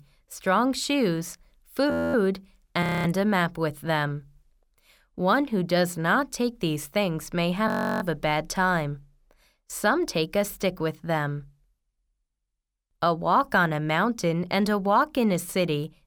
strong shoes, food, and a map with them one who does not take these things may have a bad time some take a stick with them a walk on a mountain and a walk in a city